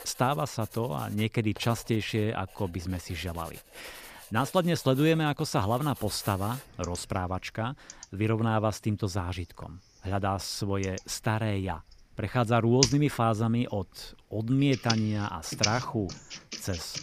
stáva sa to a niekedy častejšie, ako by sme si želali. Následne sledujeme, ako sa hlavná postava, rozprávačka, vyrovnáva s týmto zážitkom. Hľadá svoje staré ja. Prechádza rôznymi fázami od odmietania a strachu, cez